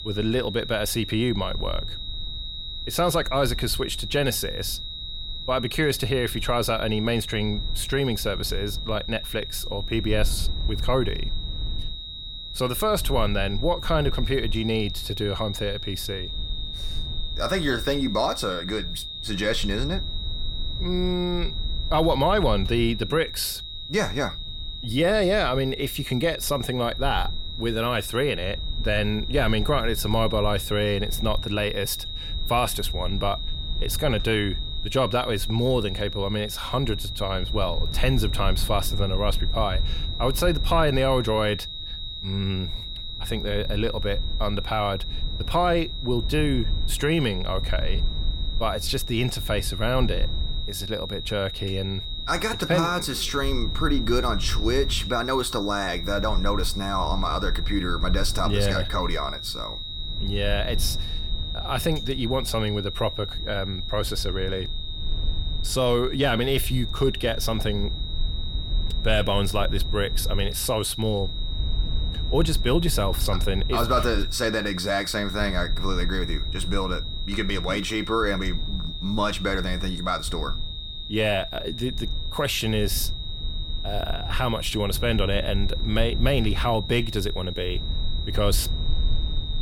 with a little bit better CPU might work. It sounds like Isaac has switched to Genesis. But I'd be curious to hear if he tries out any mainstream streaming services like Netflix or PBS with Kodi. So the first one then, what kind of computer do you need to do a home theatre PC? I think your thing you bought's a good suggestion, isn't it? Mm oh what my one, the the bricks. Yeah, yeah. Yeah, yeah. I mean, if you can get something like that with an i3 in it, then yeah, I mean, granted, it's a mobile i3 and it's not the latest, fastest one, but it's gonna do the Job that is more than capable. I mean, it's hundreds of times, well, tens of times faster than a Raspberry Pi. I would say the Pi and the Android. Mm, I think they're a little bit underpowered. The Pi will do streaming okay, but it's just the interface around it is a little bit jerky. And I got the Pi to stream pretty good on Twitch, but I noticed a lag that I don't notice now on my other computer. My desktop yeah. has got Cody on it, so yeah, it's I think that you want something with a proper um, processor, really. So yeah, I mean if you could get something bare bones like this bricks, I mean it's so small or just build yourself something. I, if- I was about to say that exact same thing. I completely agree with you. Just build it. You can be way cheaper and be much better than anything you can buy at the store. Yeah, uh, the the question is uh, how much do you want to spend on it and ma- mainly how big does it want to be because